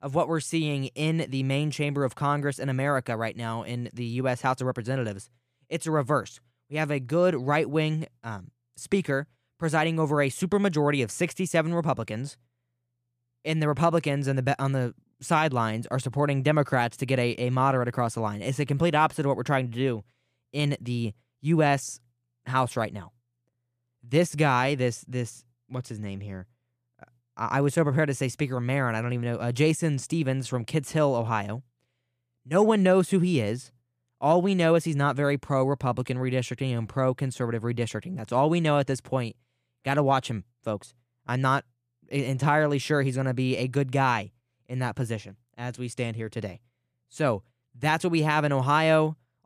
of what we're seeing in the main chamber of Congress in America right now in the U.S. House of Representatives. It's a reverse. We have a good right wing um, speaker presiding over a supermajority of 67 Republicans, and the Republicans in the, on the Sidelines are supporting Democrats to get a, a moderate across the line. It's the complete opposite of what we're trying to do in the U.S. House right now. This guy, this, this, what's his name here? I, I was so prepared to say Speaker Maron. I don't even know. Uh, Jason Stevens from Kitts Hill, Ohio. No one knows who he is. All we know is he's not very pro Republican redistricting and pro conservative redistricting. That's all we know at this point. Got to watch him, folks. I'm not entirely sure he's going to be a good guy. In that position, as we stand here today. So that's what we have in Ohio.